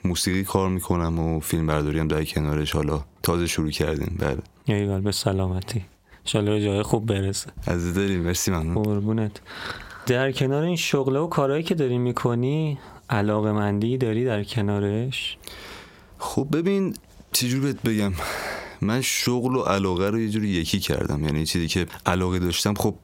موسیقی کار میکنم و فیلم برداریم در کنارش حالا تازه شروع کردیم بله به سلامتی شالا جای خوب برسه از دلیل مرسی من قربونت در کنار این شغله و کارهایی که داری میکنی علاقه مندی داری در کنارش خب ببین چجور بهت بگم من شغل و علاقه رو یه یکی کردم یعنی چیزی که علاقه داشتم خب